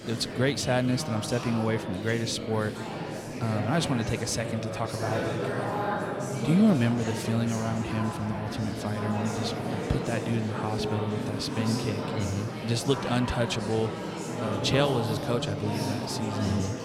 it's great sadness that I'm stepping away from the greatest sport. Um, and I just wanted to take a second to talk about like. Do you remember the feeling around him from the Ultimate Fighter when he just like put that dude in the hospital with that spin kick? Mm-hmm. And just looked untouchable. Uh, Chael was his coach, I believe, that season.